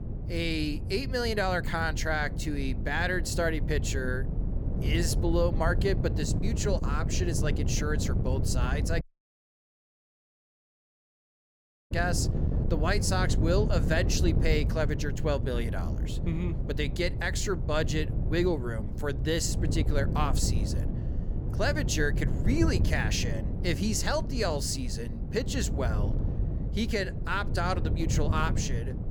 a $8 million contract to a battered starting pitcher is below market but this mutual option is like insurance for both sides i guess the White Sox will eventually pay Clevenger $12 million, mm-hmm. but they get extra budget wiggle room for this particular offseason. Clevenger could really cash in if he's healthy all season, pitches well, he could opt out of the mutual option,